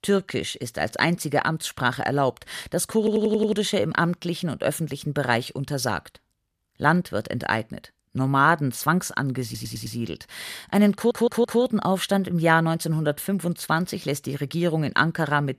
Türkisch ist als einzige Amtssprache erlaubt, das Kurdische im amtlichen und öffentlichen Bereich untersagt. Land wird enteignet, Nomaden zwangsangesiedelt. Einen Kurdenaufstand im Jahr 1925 lässt die Regierung in Ankara